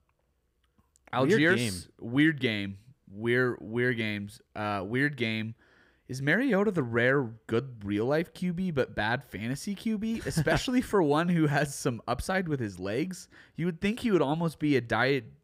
Algiers. Weird game. Weird, game. We're, weird games. Uh, weird game. Is Mariota the rare good real life QB but bad fantasy QB, especially for one who has some upside with his legs? You would think he would almost be a diet